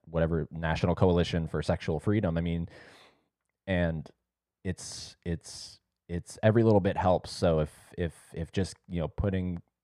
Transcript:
whatever national coalition for sexual freedom i mean and it's it's it's every little bit helps so if if if just you know putting